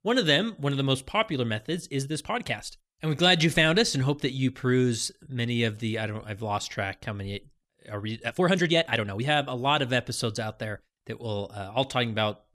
One of them, one of the most popular methods, is this podcast. And we're glad you found us and hope that you peruse many of the, I don't know, I've lost track. How many are we at 400 yet? I don't know. We have a lot of episodes out there that will uh, all talking about